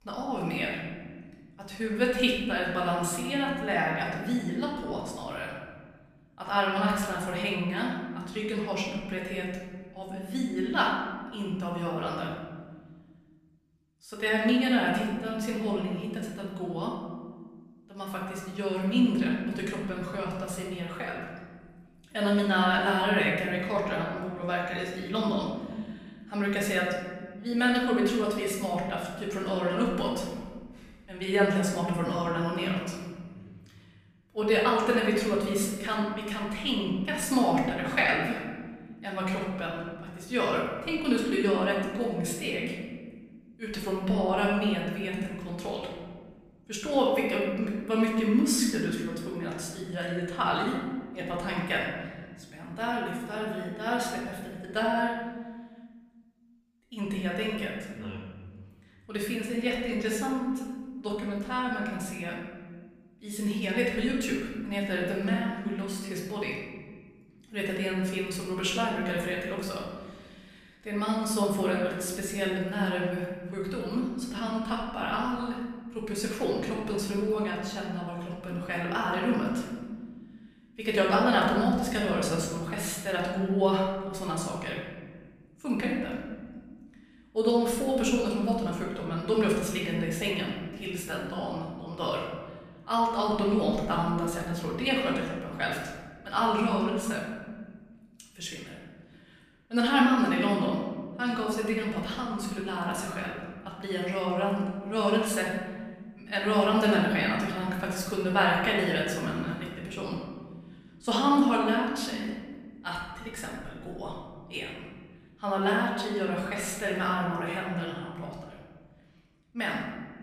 av mer. Att huvudet hittar ett balanserat läge att vila på snarare. Att armarna och axlarna får hänga. Att ryggen har sin upprätthet av vila, inte av görande. Så det är med att hitta sin hållning, hitta ett sätt att gå, där man faktiskt gör mindre, låter kroppen sköta sig mer själv. En av mina lärare, Gary Carter, han bor och verkar i London, han brukar säga att vi människor, vi tror att vi är smarta typ från öronen uppåt, men vi är egentligen smarta från öronen och neråt. Mm. Och det är alltid när vi tror att vi kan, vi kan tänka smartare själv, än vad kroppen faktiskt gör. Tänk om du skulle göra ett gångsteg, utifrån bara medveten kontroll. Förstå vilka, vad mycket muskler du skulle vara tvungen att styra i detalj med på tanken. Spända, lyfta, vrida, släpp efter lite där. Inte helt enkelt. Nej. Och det finns en jätteintressant dokumentär man kan se i sin helhet på Youtube. Den heter The man who lost his body. Du vet att det är en film som Robert Schleib brukar referera till också. Det är en man som får en väldigt speciell nerv sjukdom så att han tappar all proprioception, kroppens förmåga att känna var kroppen själv är i rummet. Vilket gör att all den automatiska rörelsen som gester, att gå och sådana saker funkar inte. Och de få personer som har fått den här sjukdomen de blir oftast liggande i sängen tills den dagen de dör. Allt autonomt, att andas, hjärtat slår, det sköter kroppen självt. Men all rörelse försvinner. Men den här mannen i London han gav sig idén på att han skulle lära sig själv att bli en rörande, rörelse, en rörande människa igen. Att han faktiskt kunde verka i livet som en, en riktig person. Så han har lärt sig att till exempel gå igen. Han har lärt sig göra gester med armar och händer när han pratar. Men